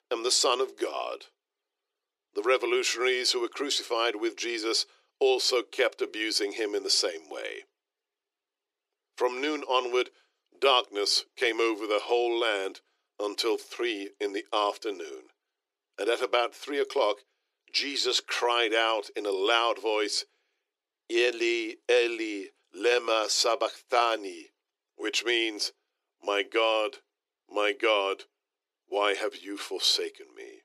am the Son of God. The revolutionaries who were crucified with Jesus also kept abusing him in the same way. From noon onward, darkness came over the whole land until three in the afternoon. And at about three o'clock, Jesus cried out in a loud voice, Eli, Eli, Lema Sabachthani, which means, My God, my God, why have you forsaken me?